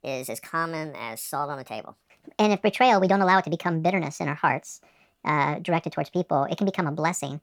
is as common as salt on the table. And if betrayal, we don't allow it to become bitterness in our hearts uh, directed towards people, it can become a blessing